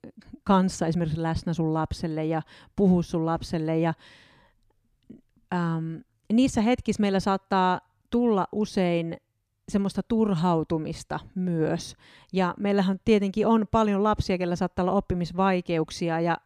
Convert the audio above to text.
kanssa esimerkiksi läsnä sun lapselle ja puhu sun lapselle. Ja, ähm, niissä hetkissä meillä saattaa tulla usein semmoista turhautumista myös. Ja meillähän tietenkin on paljon lapsia, joilla saattaa olla oppimisvaikeuksia, ja